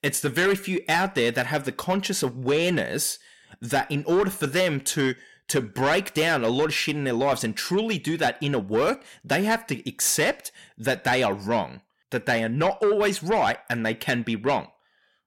It's the very few out there that have the conscious awareness that in order for them to to break down a lot of shit in their lives and truly do that inner work, they have to accept that they are wrong. That they are not always right and they can be wrong.